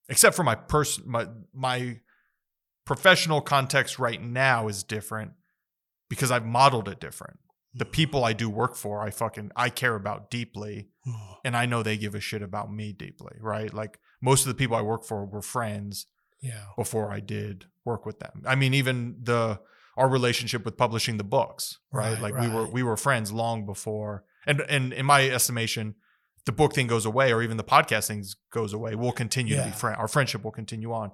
except for my personal my my professional context right now is different because I've modeled it different the people I do work for I fucking I care about deeply and I know they give a shit about me deeply right like most of the people I work for were friends yeah. before I did work with them i mean even the our relationship with publishing the books right, right like right. we were we were friends long before and and in my estimation the book thing goes away or even the podcasting goes away we'll continue yeah. to be friend- our friendship will continue on